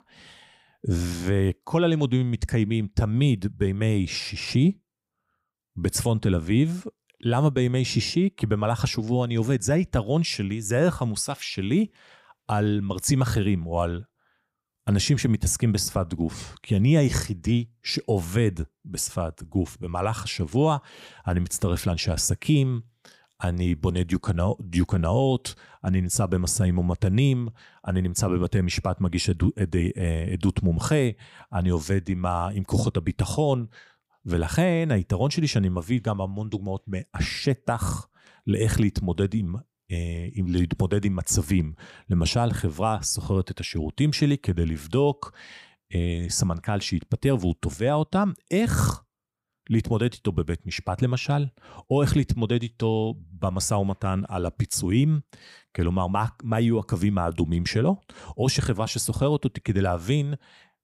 וכל הלימודים מתקיימים תמיד בימי שישי בצפון תל אביב, למה בימי שישי? כי במהלך השבוע אני עובד, זה היתרון שלי, זה הערך המוסף שלי על מרצים אחרים או על אנשים שמתעסקים בשפת גוף. כי אני היחידי שעובד בשפת גוף. במהלך השבוע אני מצטרף לאנשי עסקים, אני בונה דיוקנאות, אני נמצא במסעים ומתנים, אני נמצא בבתי משפט מגיש עדות מומחה, אני עובד עם כוחות הביטחון. ולכן היתרון שלי שאני מביא גם המון דוגמאות מהשטח לאיך להתמודד עם, אה, עם, להתמודד עם מצבים. למשל חברה סוחרת את השירותים שלי כדי לבדוק אה, סמנכ״ל שהתפטר והוא תובע אותם, איך להתמודד איתו בבית משפט למשל, או איך להתמודד איתו במשא ומתן על הפיצויים, כלומר מה, מה יהיו הקווים האדומים שלו, או שחברה שסוחרת אותי כדי להבין